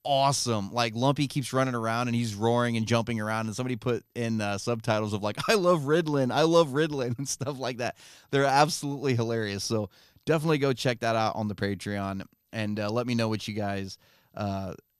awesome like lumpy keeps running around and he's roaring and jumping around and somebody put in uh, subtitles of like i love riddlin i love riddlin and stuff like that they're absolutely hilarious so definitely go check that out on the patreon and uh, let me know what you guys uh,